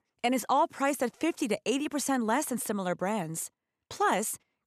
And is all priced at 50 to 80% less than similar brands. Plus,